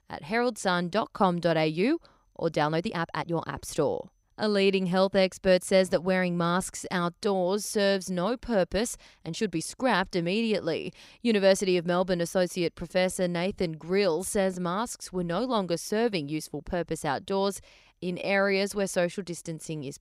at heraldsun.com.au or download the app at your app store a leading health expert says that wearing masks outdoors serves no purpose. And should be scrapped immediately. University of Melbourne Associate Professor Nathan Grill says masks were no longer serving useful purpose outdoors in areas where social distancing is